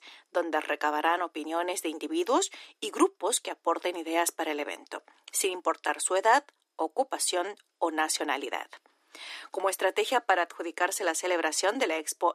donde recabarán opiniones de individuos y grupos que aporten ideas para el evento, sin importar su edad, ocupación o nacionalidad. Como estrategia para adjudicarse la celebración de la Expo